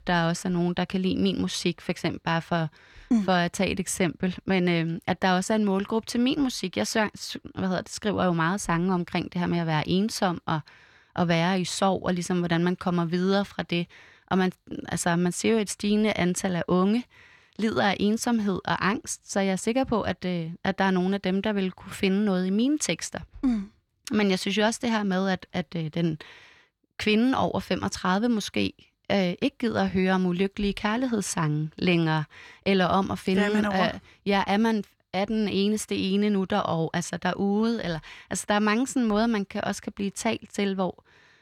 der også er nogen der kan lide min musik for eksempel bare for, mm. for at tage et eksempel. Men øh, at der også er en målgruppe til min musik. Jeg søger, hvad hedder det, skriver jo meget sange omkring det her med at være ensom og, og være i sorg, og ligesom hvordan man kommer videre fra det og man, altså, man ser jo et stigende antal af unge, lider af ensomhed og angst, så jeg er sikker på, at, at der er nogle af dem, der vil kunne finde noget i mine tekster. Mm. Men jeg synes jo også det her med, at, at den kvinde over 35 måske øh, ikke gider at høre om ulykkelige kærlighedssange længere, eller om at finde... Jamen, og... øh, ja, er man er den eneste ene nu der, og altså der ude eller altså der er mange sådan måder, man kan, også kan blive talt til, hvor